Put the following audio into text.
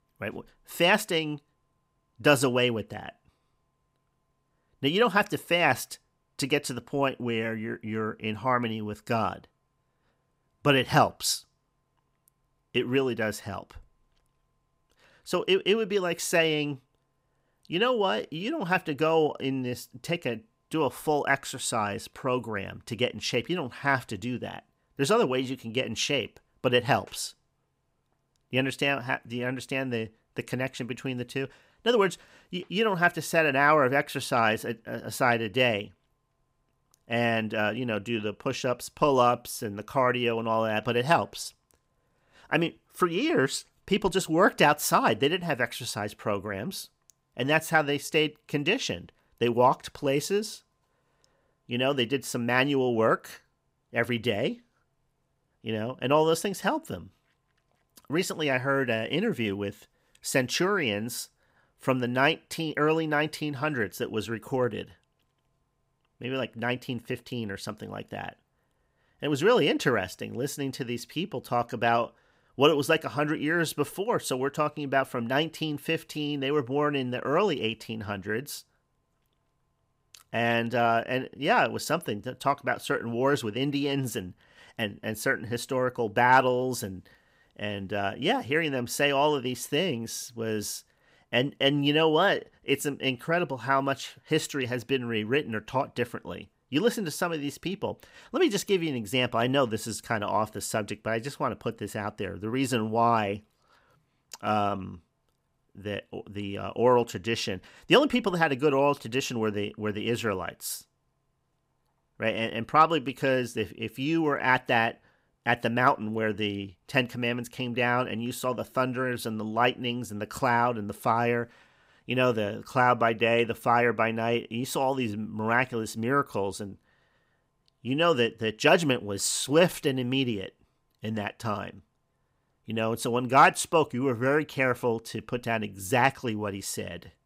Right? Fasting does away with that. Now you don't have to fast to get to the point where you're you're in harmony with God, but it helps. It really does help. So it, it would be like saying. You know what? You don't have to go in this. Take a do a full exercise program to get in shape. You don't have to do that. There's other ways you can get in shape, but it helps. You understand? Do you understand the, the connection between the two? In other words, you you don't have to set an hour of exercise aside a day, and uh, you know do the push ups, pull ups, and the cardio and all that. But it helps. I mean, for years, people just worked outside. They didn't have exercise programs and that's how they stayed conditioned. They walked places, you know, they did some manual work every day, you know, and all those things helped them. Recently I heard an interview with centurions from the 19 early 1900s that was recorded. Maybe like 1915 or something like that. And it was really interesting listening to these people talk about what it was like a hundred years before, so we're talking about from 1915. They were born in the early 1800s, and uh, and yeah, it was something to talk about certain wars with Indians and and and certain historical battles and and uh, yeah, hearing them say all of these things was, and and you know what, it's incredible how much history has been rewritten or taught differently. You listen to some of these people. Let me just give you an example. I know this is kind of off the subject, but I just want to put this out there. The reason why um, the the uh, oral tradition. The only people that had a good oral tradition were the were the Israelites. Right? And, and probably because if if you were at that at the mountain where the 10 commandments came down and you saw the thunders and the lightnings and the cloud and the fire, you know, the cloud by day, the fire by night. You saw all these miraculous miracles and you know that the judgment was swift and immediate in that time, you know? And so when God spoke, you were very careful to put down exactly what he said.